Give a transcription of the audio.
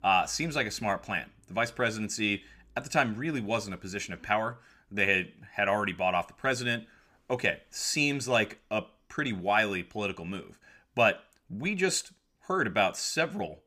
Uh, seems like a smart plan. The vice presidency at the time really wasn't a position of power. They had, had already bought off the president. Okay, seems like a pretty wily political move. But we just heard about several